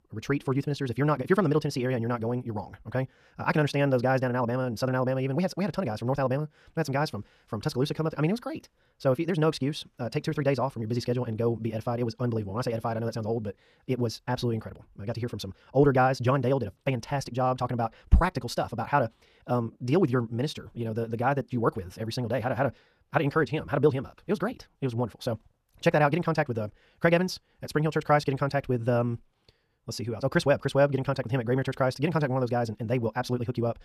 retreat for youth ministers. If you're not, if you're from the Middle Tennessee area and you're not going, you're wrong. Okay, uh, I can understand those guys down in Alabama and Southern Alabama. Even we had we had a ton of guys from North Alabama. We had some guys from. From Tuscaloosa, come up. I mean, it was great. So if you there's no excuse, uh, take two or three days off from your busy schedule and go be edified. It was unbelievable. When I say edified, I know that sounds old, but it was absolutely incredible. I got to hear from some older guys. John Dale did a fantastic job talking about practical stuff about how to um, deal with your minister. You know, the the guy that you work with every single day. How to how to how to encourage him, how to build him up. It was great. It was wonderful. So check that out. Get in contact with uh, Craig Evans at Spring Hill Church Christ. Get in contact with um, let's see who else. Oh Chris Webb, Chris Webb, get in contact with him at Graymere Church Christ. Get in contact with one of those guys and, and they will absolutely hook you up.